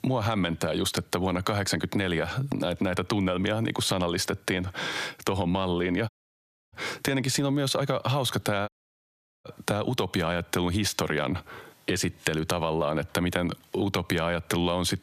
mua hämmentää just, että vuonna 1984 näitä, näitä tunnelmia niin kuin sanallistettiin tuohon malliin. Ja tietenkin siinä on myös aika hauska tämä tää utopia-ajattelun historian esittely tavallaan, että miten utopia-ajattelulla on